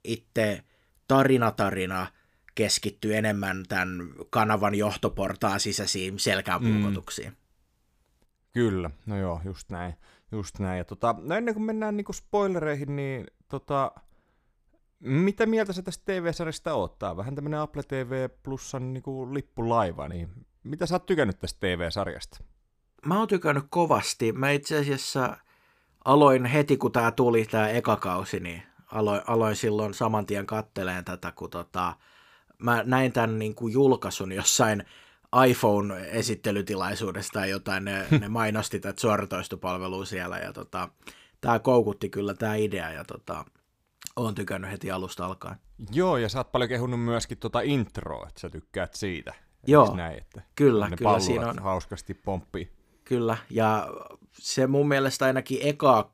itse tarina, tarina keskittyy enemmän tämän kanavan johtoportaan sisäisiin selkäänpulkotuksiin. Mm. Kyllä, no joo, just näin. Just näin. Ja tota, no ennen kuin mennään niinku spoilereihin, niin tota, mitä mieltä sä tästä TV-sarjasta ottaa? Vähän tämmöinen Apple TV Plusan niinku lippulaiva, niin mitä sä oot tykännyt tästä TV-sarjasta? Mä oon tykännyt kovasti. Mä itse asiassa aloin heti, kun tämä tuli tää ekakausi, niin aloin, aloin, silloin saman tien katteleen tätä, kun tota, mä näin tämän niinku julkaisun jossain, iPhone-esittelytilaisuudesta tai jotain, ne, ne, mainosti tätä siellä ja tota, tämä koukutti kyllä tämä idea ja tota, on tykännyt heti alusta alkaen. Joo, ja sä oot paljon kehunut myöskin tota introa, että sä tykkäät siitä. Joo, näin, kyllä, ne kyllä siinä on. hauskasti pomppii. Kyllä, ja se mun mielestä ainakin ekaa